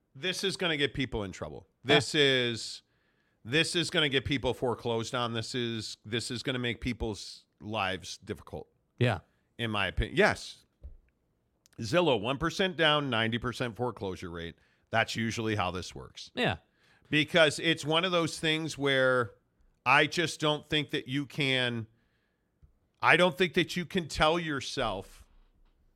This is gonna get people in trouble. Yeah. This is this is gonna get people foreclosed on. This is this is gonna make people's lives difficult. Yeah. In my opinion. Yes. Zillow, one percent down, ninety percent foreclosure rate. That's usually how this works. Yeah. Because it's one of those things where I just don't think that you can. I don't think that you can tell yourself